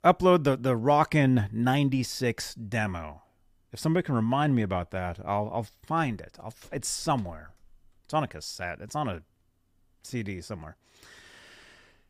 upload the, the rockin' 96 demo. If somebody can remind me about that, I'll I'll find it. I'll, it's somewhere. It's on a cassette, it's on a CD somewhere.